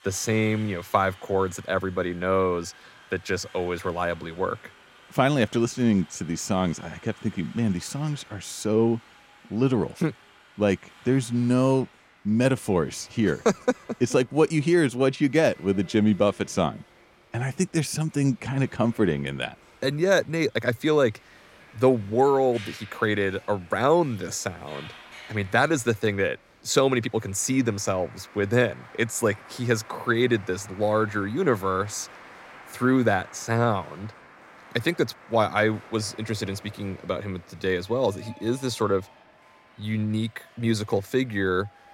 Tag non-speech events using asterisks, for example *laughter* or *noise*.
the same you know five chords that everybody knows that just always reliably work finally after listening to these songs i kept thinking man these songs are so literal *laughs* like there's no metaphors here. *laughs* it's like what you hear is what you get with the Jimmy Buffett song. And I think there's something kind of comforting in that. And yet, Nate, like I feel like the world that he created around this sound, I mean, that is the thing that so many people can see themselves within. It's like he has created this larger universe through that sound. I think that's why I was interested in speaking about him today as well is that he is this sort of unique musical figure.